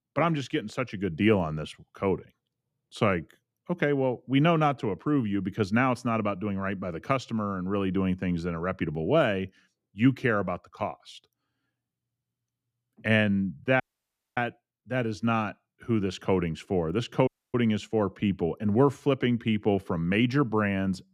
"But I'm just getting such a good deal on this coating." It's like, okay, well, we know not to approve you because now it's not about doing right by the customer and really doing things in a reputable way. You care about the cost, and that. That is not who this is for. This coating is for people. And we're flipping people from major brands